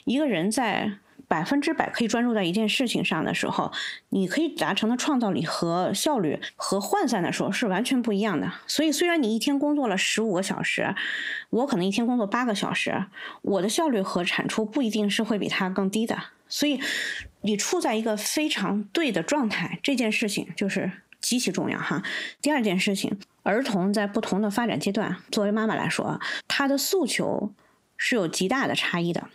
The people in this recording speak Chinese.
一个人在。百分之百可以专注在一件事情上的时候，你可以达成的创造力和效率和涣散的时候是完全不一样的。所以，虽然你一天工作了十五个小时，我可能一天工作八个小时，我的效率和产出不一定是会比他更低的。所以，你处在一个非常对的状态，这件事情就是极其重要哈。第二件事情，儿童在不同的发展阶段，作为妈妈来说他的诉求是有极大的差异的。